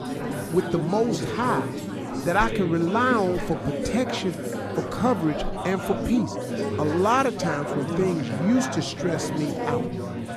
with the Most High that I can rely on for protection, for coverage, and for peace. A lot of times when things used to stress me out,